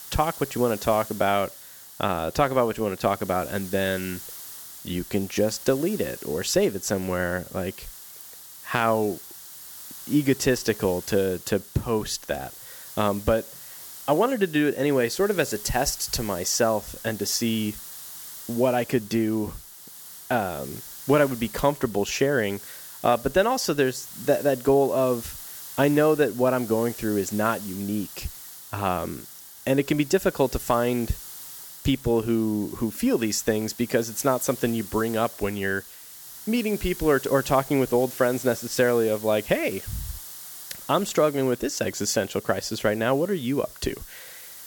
talk what you want to talk about, uh, talk about what you want to talk about, and then you can just delete it or save it somewhere. Like, how egotistical to to post that, um, but. I wanted to do it anyway, sort of as a test to myself, and to see what I could do, um, what I would be comfortable sharing. Uh, but then also, there's that that goal of I know that what I'm going through is not unique, um, and it can be difficult to find people who who feel these things because it's not something you bring up when you're meeting people or or talking with old friends necessarily. Of like, hey i'm struggling with this existential crisis right now what are you up to